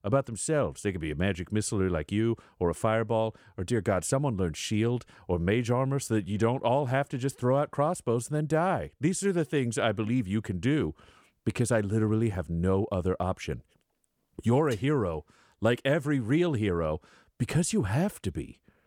About themselves. They could be a magic missile like you, or a fireball, or dear God, someone learned shield or mage armor so that you don't all have to just throw out crossbows and then die. These are the things I believe you can do because I literally have no other option. You're a hero like every real hero because you have to be.